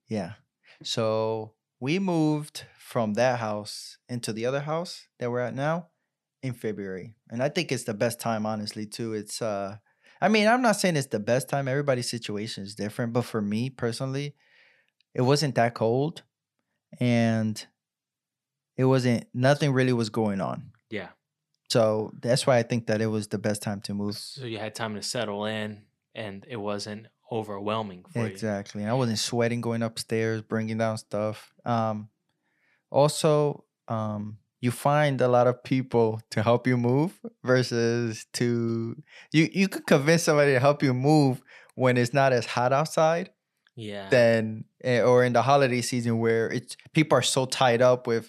Yeah, so we moved from that house into the other house that we're at now in February, and I think it's the best time, honestly. Too, it's uh i mean i'm not saying it's the best time everybody's situation is different but for me personally it wasn't that cold and it wasn't nothing really was going on yeah so that's why i think that it was the best time to move so you had time to settle in and it wasn't overwhelming for exactly you. i wasn't sweating going upstairs bringing down stuff um, also um, you find a lot of people to help you move versus to you. You could convince somebody to help you move when it's not as hot outside. Yeah. Then, or in the holiday season where it's people are so tied up with